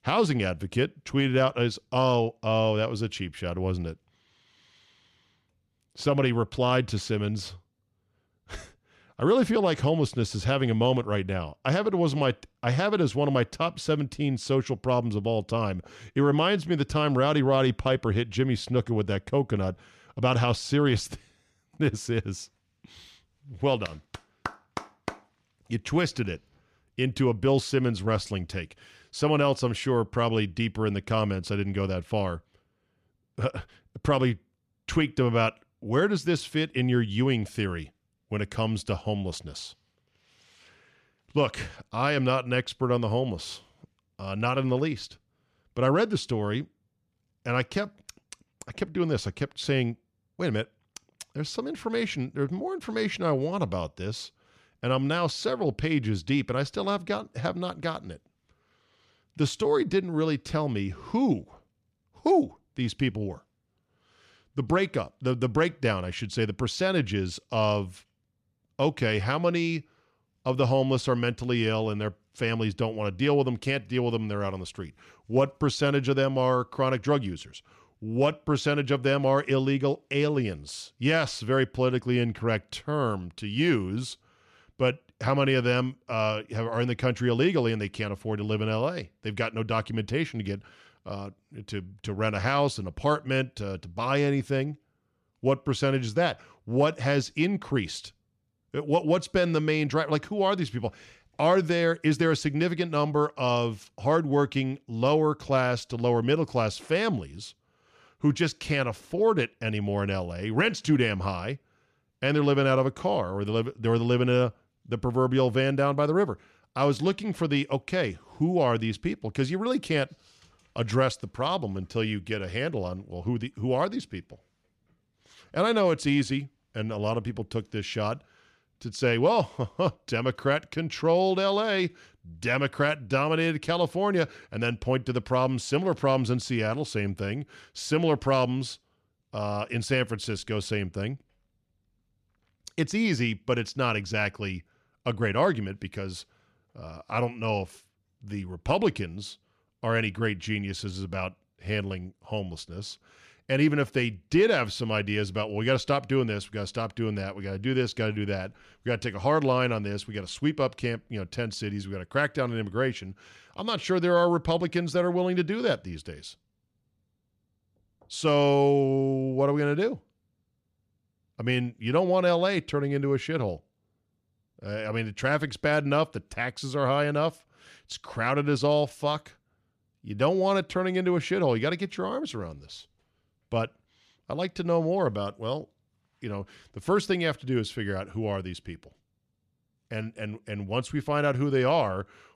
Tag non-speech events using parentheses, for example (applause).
Housing advocate tweeted out as, oh, oh, that was a cheap shot, wasn't it? Somebody replied to Simmons. I really feel like homelessness is having a moment right now. I have it was my I have it as one of my top 17 social problems of all time. It reminds me of the time Rowdy Roddy Piper hit Jimmy Snooker with that coconut about how serious this is. Well done. You twisted it into a Bill Simmons wrestling take. Someone else, I'm sure, probably deeper in the comments, I didn't go that far, (laughs) probably tweaked them about where does this fit in your ewing theory when it comes to homelessness? Look, I am not an expert on the homeless. Uh, not in the least. But I read the story and I kept, I kept doing this. I kept saying, wait a minute, there's some information. There's more information I want about this, and I'm now several pages deep, and I still have got have not gotten it. The story didn't really tell me who, who these people were. The breakup, the, the breakdown, I should say, the percentages of okay, how many of the homeless are mentally ill and their families don't want to deal with them, can't deal with them, they're out on the street? What percentage of them are chronic drug users? What percentage of them are illegal aliens? Yes, very politically incorrect term to use, but how many of them uh, have, are in the country illegally, and they can't afford to live in L.A.? They've got no documentation to get uh, to to rent a house, an apartment, uh, to buy anything. What percentage is that? What has increased? What what's been the main drive? Like, who are these people? Are there is there a significant number of hardworking lower class to lower middle class families who just can't afford it anymore in L.A. rents too damn high, and they're living out of a car, or they live they're living in a the proverbial van down by the river. I was looking for the, okay, who are these people? Because you really can't address the problem until you get a handle on, well, who, the, who are these people? And I know it's easy, and a lot of people took this shot, to say, well, (laughs) Democrat-controlled L.A., Democrat-dominated California, and then point to the problems, similar problems in Seattle, same thing, similar problems uh, in San Francisco, same thing. It's easy, but it's not exactly... A great argument because uh, I don't know if the Republicans are any great geniuses about handling homelessness. And even if they did have some ideas about, well, we got to stop doing this, we got to stop doing that, we got to do this, got to do that, we got to take a hard line on this, we got to sweep up camp, you know, 10 cities, we got to crack down on immigration. I'm not sure there are Republicans that are willing to do that these days. So what are we going to do? I mean, you don't want LA turning into a shithole i mean the traffic's bad enough the taxes are high enough it's crowded as all fuck you don't want it turning into a shithole you got to get your arms around this but i'd like to know more about well you know the first thing you have to do is figure out who are these people and and and once we find out who they are